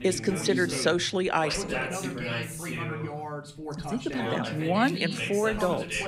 is considered socially isolated. Now, think about that. One in four adults